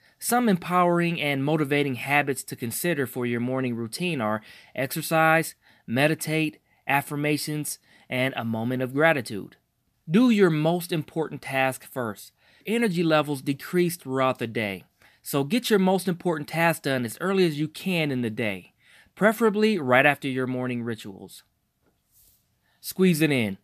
Some empowering and motivating habits to consider for your morning routine are exercise, meditate, affirmations, and a moment of gratitude. Do your most important task first. Energy levels decrease throughout the day, so get your most important task done as early as you can in the day, preferably right after your morning rituals. Squeeze it in.